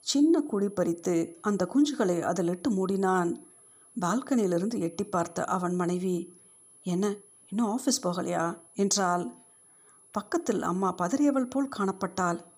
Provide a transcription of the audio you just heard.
சின்ன குழி பறித்து அந்த குஞ்சுகளை அதில் மூடினான் பால்கனியிலிருந்து எட்டி பார்த்த அவன் மனைவி என்ன இன்னும் ஆஃபீஸ் போகலையா என்றால் பக்கத்தில் அம்மா பதறியவள் போல் காணப்பட்டாள்